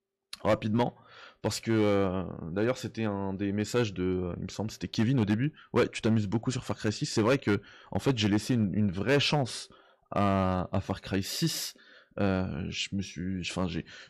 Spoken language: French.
rapidement. Parce que euh, d'ailleurs c'était un des messages de, il me semble, c'était Kevin au début. Ouais, tu t'amuses beaucoup sur Far Cry 6. C'est vrai que en fait j'ai laissé une une vraie chance à à Far Cry 6. Je me suis, enfin